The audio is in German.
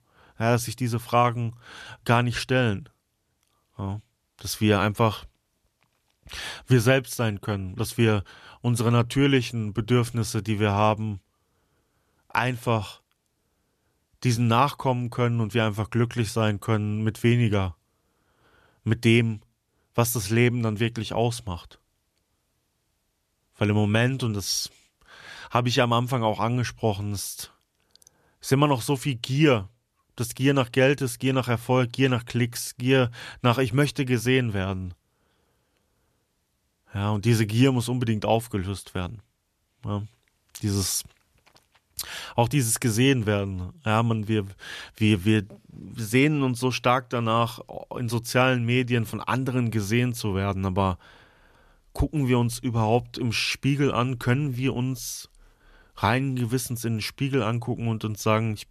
Dass sich diese Fragen gar nicht stellen. Dass wir einfach wir selbst sein können, dass wir unsere natürlichen Bedürfnisse, die wir haben, einfach diesen nachkommen können und wir einfach glücklich sein können mit weniger, mit dem, was das Leben dann wirklich ausmacht. Weil im Moment, und das habe ich ja am Anfang auch angesprochen, ist, ist immer noch so viel Gier, das Gier nach Geld, ist Gier nach Erfolg, Gier nach Klicks, Gier nach »Ich möchte gesehen werden«. Ja, und diese Gier muss unbedingt aufgelöst werden. Ja, dieses, auch dieses Gesehen werden. Ja, wir wir, wir sehnen uns so stark danach, in sozialen Medien von anderen gesehen zu werden. Aber gucken wir uns überhaupt im Spiegel an, können wir uns rein gewissens in den Spiegel angucken und uns sagen, ich